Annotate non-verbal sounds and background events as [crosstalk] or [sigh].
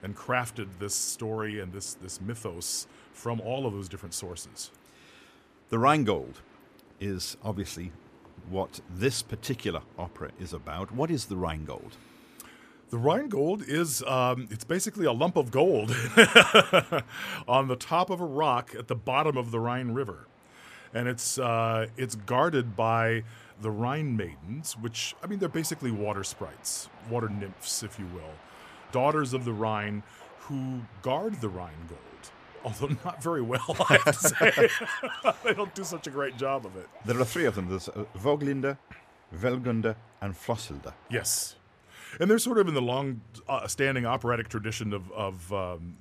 and crafted this story and this, this mythos from all of those different sources. The Rheingold is obviously what this particular opera is about. What is the gold the rhine gold is um, it's basically a lump of gold [laughs] on the top of a rock at the bottom of the rhine river. and it's uh, it's guarded by the rhine maidens, which i mean, they're basically water sprites, water nymphs, if you will, daughters of the rhine who guard the rhine gold, although not very well, [laughs] i have [to] say. [laughs] they don't do such a great job of it. there are three of them. there's uh, voglinda, Velgunde, and flossilda. yes. And they're sort of in the long standing operatic tradition of, of um,